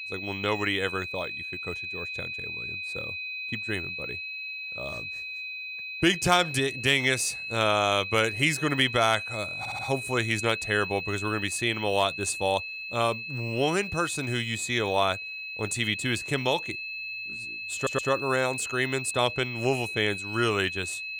like, well, nobody ever thought you could coach at Georgetown, Jay Williams. So keep dreaming, buddy. Uh, big time dingus, uh, but he's going to be back. Uh, hopefully, he's not terrible because we're going to be seeing him a lot this fall. Um, one person who you see a lot on TV too is Kim Mulkey, strutting around, screaming, stomping. Louisville fans really just